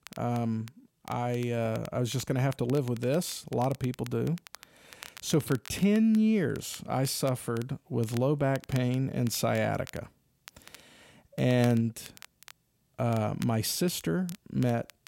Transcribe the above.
um, i uh, I was just gonna have to live with this a lot of people do so for 10 years I suffered with low back pain and sciatica and uh, my sister met.